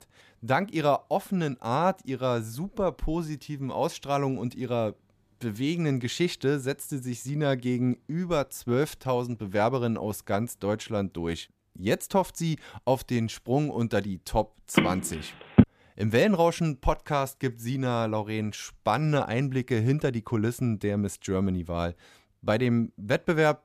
Dank ihrer offenen Art, ihrer super positiven Ausstrahlung und ihrer Bewegenden Geschichte setzte sich Sina gegen über 12000 Bewerberinnen aus ganz Deutschland durch. Jetzt hofft sie auf den Sprung unter die Top 20. Im Wellenrauschen Podcast gibt Sina Lauren spannende Einblicke hinter die Kulissen der Miss Germany Wahl. Bei dem Wettbewerb,